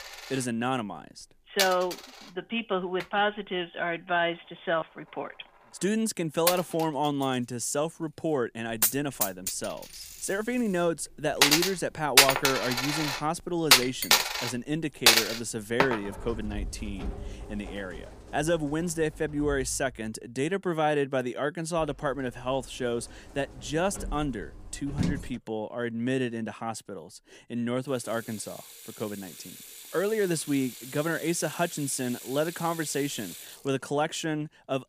it is anonymized. So, the people who with positives are advised to self-report. Students can fill out a form online to self-report and identify themselves. Serafini notes that leaders at Pat Walker are using hospitalizations as an indicator of the severity of COVID-19 in the area. As of Wednesday, February 2nd, data provided by the Arkansas Department of Health shows that just under 200 people are admitted into hospitals in Northwest Arkansas for COVID-19. Earlier this week, Governor Asa Hutchinson led a conversation with a collection of